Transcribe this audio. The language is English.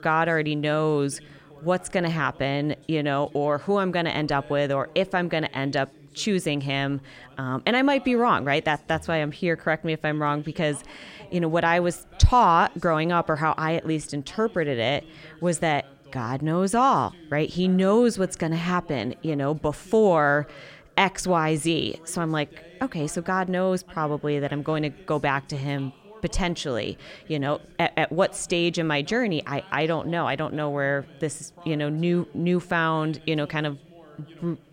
god already knows what's going to happen you know or who i'm going to end up with or if i'm going to end up Choosing him, um, and I might be wrong, right? That that's why I'm here. Correct me if I'm wrong, because you know what I was taught growing up, or how I at least interpreted it, was that God knows all, right? He knows what's going to happen, you know, before X, Y, Z. So I'm like, okay, so God knows probably that I'm going to go back to him potentially, you know, at, at what stage in my journey? I I don't know. I don't know where this you know new newfound you know kind of.